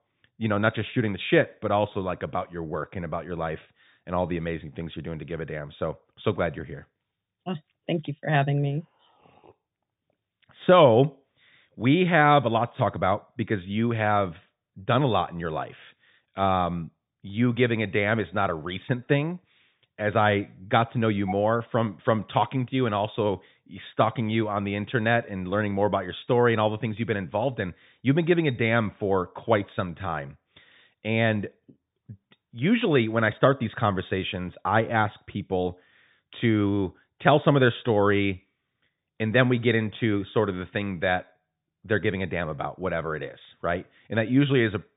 you know, not just shooting the shit, but also like about your work and about your life and all the amazing things you're doing to give a damn. So so glad you're here. Thank you for having me. So we have a lot to talk about because you have done a lot in your life. Um, you giving a damn is not a recent thing as I got to know you more from from talking to you and also, stalking you on the internet and learning more about your story and all the things you've been involved in you've been giving a damn for quite some time and usually when i start these conversations i ask people to tell some of their story and then we get into sort of the thing that they're giving a damn about whatever it is right and that usually is a